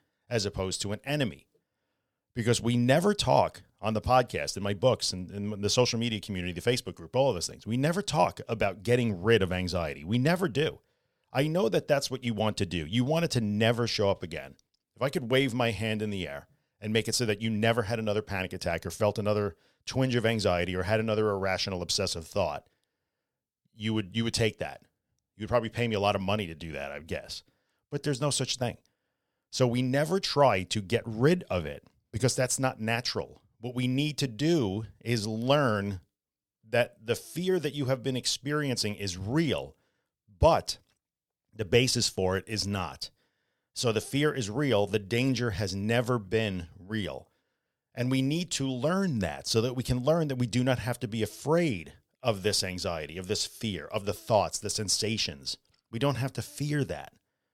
as opposed to an enemy. Because we never talk on the podcast in my books and in the social media community the facebook group all of those things we never talk about getting rid of anxiety we never do i know that that's what you want to do you want it to never show up again if i could wave my hand in the air and make it so that you never had another panic attack or felt another twinge of anxiety or had another irrational obsessive thought you would you would take that you would probably pay me a lot of money to do that i guess but there's no such thing so we never try to get rid of it because that's not natural what we need to do is learn that the fear that you have been experiencing is real, but the basis for it is not. So the fear is real, the danger has never been real. And we need to learn that so that we can learn that we do not have to be afraid of this anxiety, of this fear, of the thoughts, the sensations. We don't have to fear that